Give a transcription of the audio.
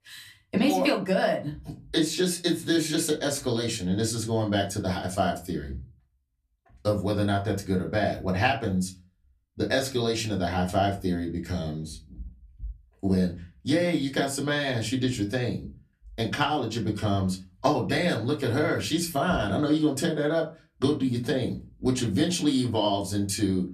it makes or, me feel good. It's just it's there's just an escalation and this is going back to the high five theory of whether or not that's good or bad. What happens the escalation of the high five theory becomes when yeah you got some ass you did your thing in college it becomes. Oh, damn, look at her. She's fine. I know you're gonna tear that up. Go do your thing, which eventually evolves into